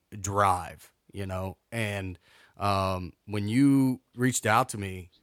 drive, you know? And um, when you reached out to me,